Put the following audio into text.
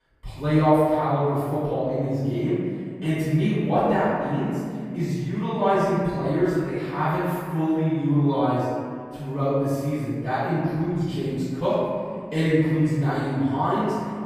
playoff caliber football in this game. And to me, what that means is utilizing players that they haven't fully utilized throughout the season. That includes James Cook, it includes Naeem Hines,